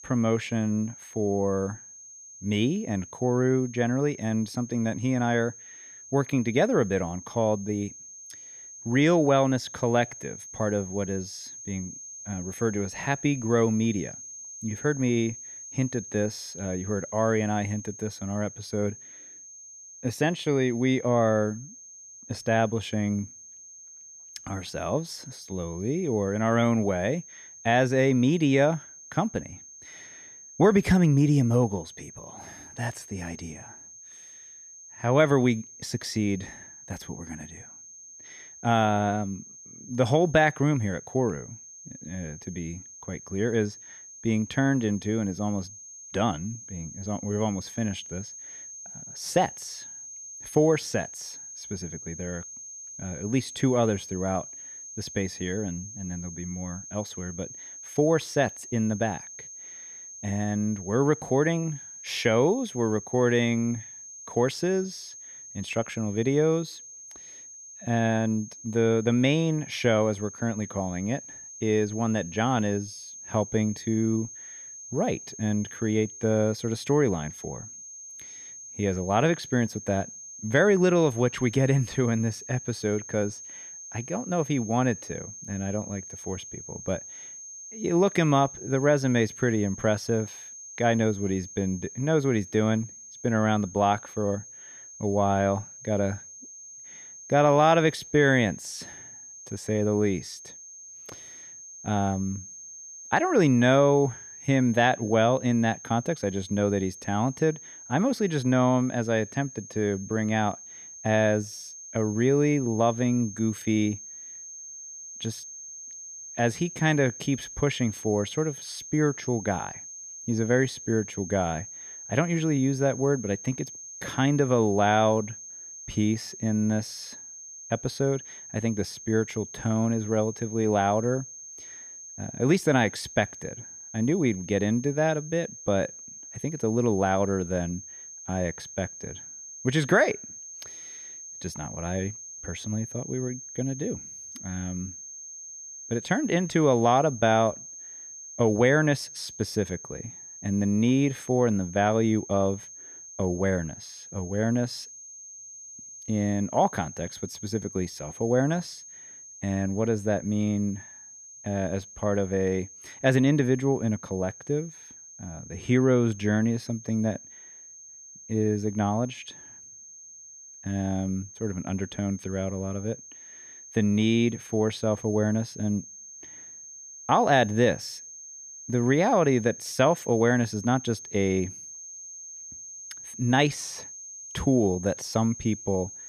promotion for me and Koru generally, and something that he and I are working together a bit on called the Real Wellness Collective, part of what is being uh, referred to as Happy Grow Media. You've heard me hint at this. Uh, you heard Ari and I hint at this on our episode. Essentially, we are. Establishing ourselves slowly or in our own way as a media company, we're becoming media moguls, people. That's the idea. However, we succeed—that's what we're going to do. Um, the whole back room here at Koru, uh, to be quite clear, is being turned into and is almost done. Being we've almost finished this uh, sets four sets specifically there are uh, at least two others throughout the space here and and then there'll be more elsewhere but four sets in the back and we're recording shows we're recording courses instructional videos and the the main show as we're currently calling it is one that John is helping to write and create the sort of storyline for he has a lot of experience with that very little of which we get into in this episode because i don't know if he wanted to and i don't like to force people but you look him up the resume's pretty impressive guy knows what he's been knows what he's doing he's been around the block for a while got a got a lot of experience to say the least um i don't really know him that well in that context. I just know that he's talented. I mostly just know him as I attempted to bring out as a really loving, goofy, just as he kind of keeps pushing for, sort of spiritual guy. He's a very spiritual guy. I don't usually use that word, but I think it's kind of a loud piece in this episode. I think the spiritual tone is relatively louder, uh, at least than I expected. I knew we'd get into that a bit, but I think it's a little louder than I expected, which is great. It's just not what I personally thought we were going to do. Um, but it turned into a lot about awareness specifically and the need for and the value of awareness. Awareness in all contexts, but specifically self awareness. And what does that mean? Uh, as part of a, as an individual in a collective, uh, the hero's journey is something that is acknowledged, um, sort of an undertone throughout a lot of it. The need for self awareness. And I'll add this the reality that self awareness is not just a nice tool that some people